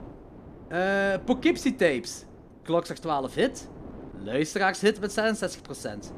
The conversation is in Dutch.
Poughkeepsie Tapes, klokzak 12 hit. Luisteraars hit met